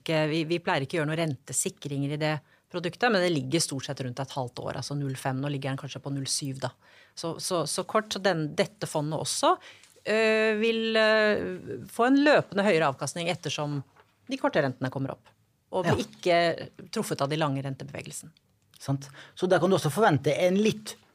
Vi, vi pleier ikke å gjøre noen rentesikringer i det produktet, men det ligger stort sett rundt et halvt år, altså 05. Nå ligger den kanskje på 07, da. Så, så, så kort. så Dette fondet også øh, vil øh, få en løpende høyere avkastning ettersom de korte rentene kommer opp. Og blir ja. ikke truffet av de lange rentebevegelsene. Sant. Så der kan du også forvente en litt